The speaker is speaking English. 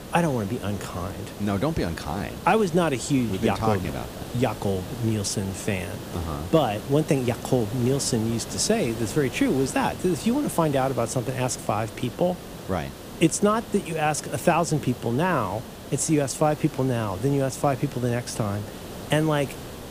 i don't want to be unkind no don't be unkind i was not a huge we have been Jacob, talking about that jakob nielsen fan uh-huh. but one thing jakob nielsen used to say that's very true was that if you want to find out about something ask five people right it's not that you ask a thousand people now it's you ask five people now then you ask five people the next time and like